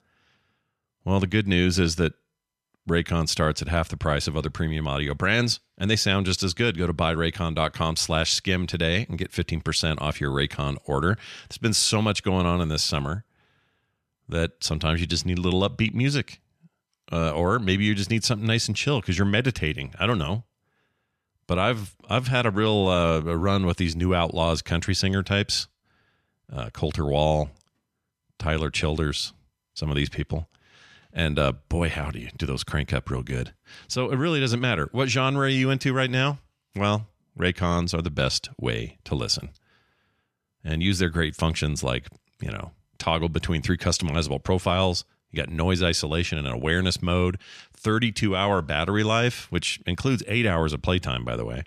Well, the good news is that Raycon starts at half the price of other premium audio brands, and they sound just as good. Go to buyraycon.com slash skim today and get 15% off your Raycon order. There's been so much going on in this summer that sometimes you just need a little upbeat music. Uh, or maybe you just need something nice and chill because you're meditating. I don't know. But I've I've had a real uh, run with these new outlaws country singer types. Uh, Coulter Wall, Tyler Childers, some of these people. And uh, boy, how do you do those crank up real good? So it really doesn't matter what genre are you into right now. Well, Raycons are the best way to listen and use their great functions like, you know, toggle between three customizable profiles. You got noise isolation and an awareness mode, 32 hour battery life, which includes eight hours of playtime, by the way.